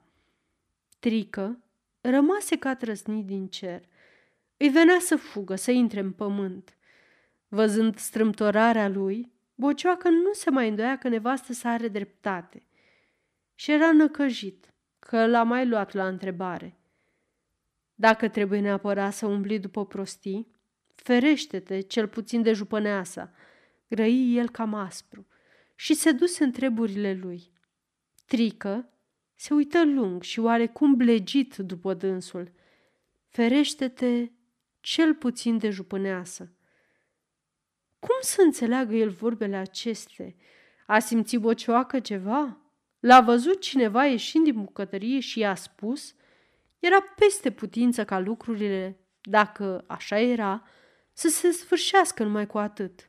Trică rămase ca trăsnit din cer. Îi venea să fugă, să intre în pământ, Văzând strâmtorarea lui, Bocioacă nu se mai îndoia că nevastă să are dreptate și era năcăjit că l-a mai luat la întrebare. Dacă trebuie neapărat să umbli după prostii, ferește-te cel puțin de jupăneasa, grăi el cam aspru, și se duse în întreburile lui. Trică se uită lung și oarecum blegit după dânsul, ferește-te cel puțin de jupăneasă. Cum să înțeleagă el vorbele aceste? A simțit bocioacă ceva? L-a văzut cineva ieșind din bucătărie și i-a spus? Era peste putință ca lucrurile, dacă așa era, să se sfârșească numai cu atât.